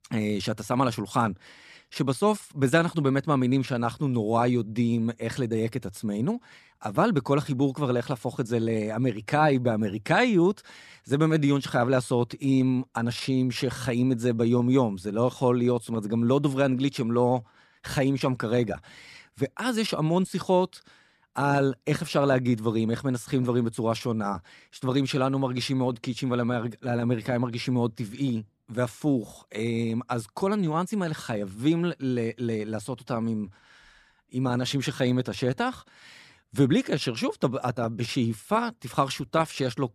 שאתה שם על השולחן, שבסוף, בזה אנחנו באמת מאמינים שאנחנו נורא יודעים איך לדייק את עצמנו, אבל בכל החיבור כבר לאיך להפוך את זה לאמריקאי באמריקאיות, זה באמת דיון שחייב לעשות עם אנשים שחיים את זה ביום-יום. זה לא יכול להיות, זאת אומרת, זה גם לא דוברי אנגלית שהם לא חיים שם כרגע. ואז יש המון שיחות. על איך אפשר להגיד דברים, איך מנסחים דברים בצורה שונה. יש דברים שלנו מרגישים מאוד קיצ'ים ולאמריקאים ולאמר... מרגישים מאוד טבעי, והפוך. אז כל הניואנסים האלה חייבים ל... ל... לעשות אותם עם... עם האנשים שחיים את השטח. ובלי קשר, שוב, אתה, אתה בשאיפה תבחר שותף שיש לו